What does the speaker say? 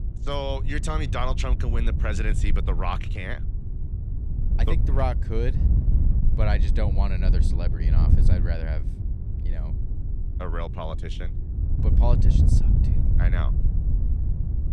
so you're telling me donald trump can win the presidency but the rock can't i so, think the rock could but i just don't want another celebrity in office i'd rather have you know a real politician but politicians suck too i know